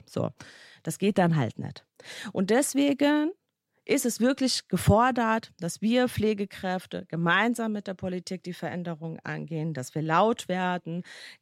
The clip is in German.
so Das geht dann halt nicht. Und deswegen ist es wirklich gefordert, dass wir Pflegekräfte gemeinsam mit der Politik die Veränderung angehen, dass wir laut werden,